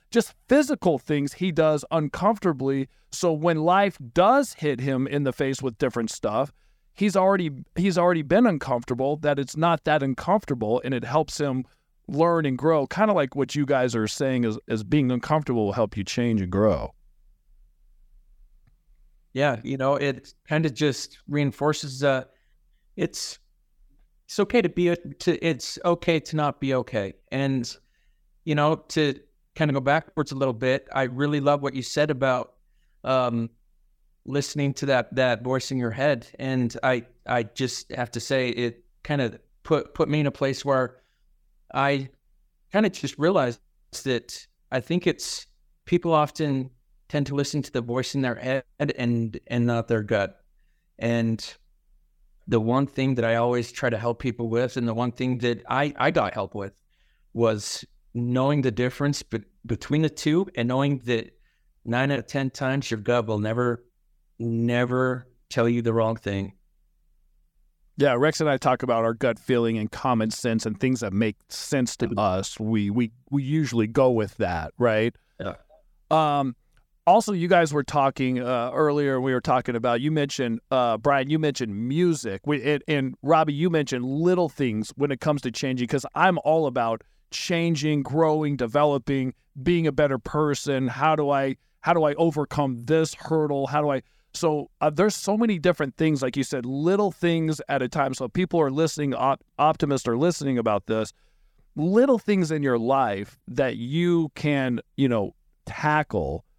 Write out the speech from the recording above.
just physical things he does uncomfortably so when life does hit him in the face with different stuff he's already he's already been uncomfortable that it's not that uncomfortable and it helps him learn and grow kind of like what you guys are saying as is, is being uncomfortable will help you change and grow yeah you know it kind of just reinforces that uh, it's it's okay to be a, to it's okay to not be okay and you know to kind of go backwards a little bit i really love what you said about um listening to that that voice in your head and i i just have to say it kind of put put me in a place where i kind of just realized that i think it's people often tend to listen to the voice in their head and and not their gut and the one thing that i always try to help people with and the one thing that i, I got help with was knowing the difference be- between the two and knowing that nine out of ten times your gut will never never tell you the wrong thing yeah rex and i talk about our gut feeling and common sense and things that make sense to us we we we usually go with that right yeah. um also you guys were talking uh, earlier we were talking about you mentioned uh, Brian, you mentioned music we, it, and Robbie, you mentioned little things when it comes to changing because I'm all about changing, growing, developing, being a better person. how do I how do I overcome this hurdle? How do I so uh, there's so many different things like you said, little things at a time. So people are listening op- optimists are listening about this, little things in your life that you can, you know tackle